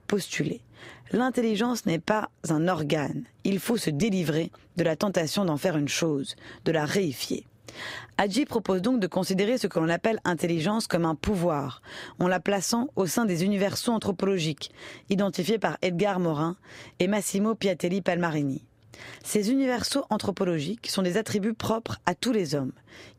postulée. L'intelligence n'est pas un organe, il faut se délivrer de la tentation d'en faire une chose, de la réifier. Hadji propose donc de considérer ce que l'on appelle intelligence comme un pouvoir, en la plaçant au sein des universaux anthropologiques identifiés par Edgar Morin et Massimo Piatelli Palmarini. Ces universaux anthropologiques sont des attributs propres à tous les hommes.